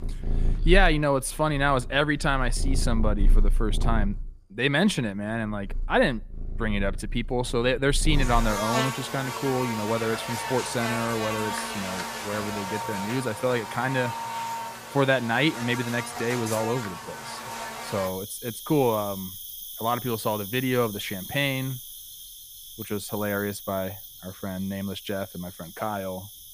yeah, you know it's funny now is every time I see somebody for the first time, they mention it, man and like I didn't bring it up to people, so they, they're seeing it on their own, which is kind of cool, you know, whether it's from sports center or whether it's you know wherever they get their news, I feel like it kind of for that night and maybe the next day was all over the place so it's it's cool um. A lot of people saw the video of the champagne, which was hilarious by our friend Nameless Jeff and my friend Kyle.